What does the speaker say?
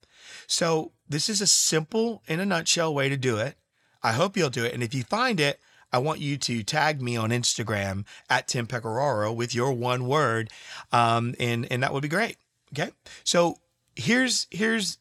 So this is a simple in a nutshell way to do it. I hope you'll do it. And if you find it, I want you to tag me on Instagram at Tim Pecoraro with your one word, um, and and that would be great. Okay, so here's here's